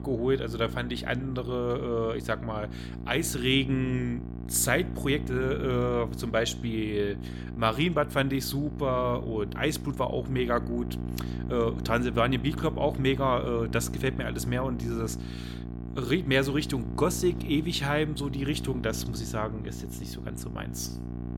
also da fand ich andere, äh, ich sag mal, Eisregen- Zeitprojekte, äh, zum Beispiel Marienbad fand ich super und Eisblut war auch mega gut. Äh, Transylvanien b auch mega. Äh, das gefällt mir alles mehr und dieses Re- mehr so Richtung Gossig, Ewigheim, so die Richtung, das muss ich sagen, ist jetzt nicht so ganz so meins.